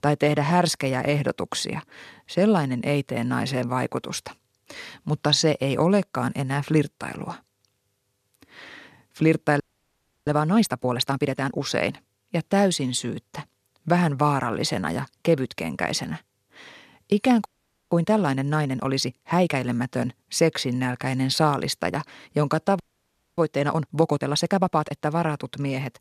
tai tehdä härskejä ehdotuksia sellainen ei tee naiseen vaikutusta mutta se ei olekaan enää flirttailua Flirttailevaa naista puolestaan pidetään usein ja täysin syyttä, vähän vaarallisena ja kevytkenkäisenä. Ikään kuin tällainen nainen olisi häikäilemätön, seksinnälkäinen saalistaja, jonka tavoitteena on vokotella sekä vapaat että varatut miehet